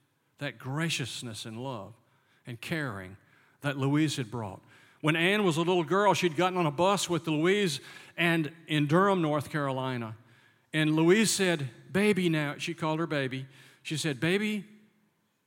that graciousness and love and caring that Louise had brought when Ann was a little girl she'd gotten on a bus with Louise and in Durham North Carolina and Louise said baby now she called her baby she said baby